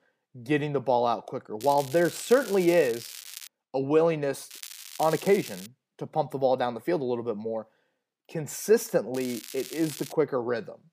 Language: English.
getting the ball out quicker. While there certainly is a willingness on occasion. To pump the ball down the field a little bit more consistently, it is the quicker rhythm.